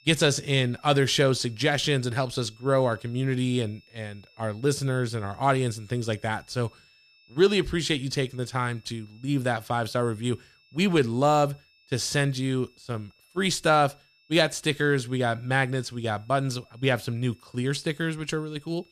gets us in other shows suggestions and helps us grow our community and and our listeners and our audience and things like that so Really appreciate you taking the time to leave that five star review. We would love to send you some free stuff. We got stickers, we got magnets, we got buttons. We have some new clear stickers which are really cool.